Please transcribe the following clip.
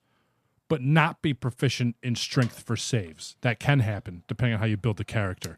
but not be proficient in strength for saves that can happen depending on how you build the character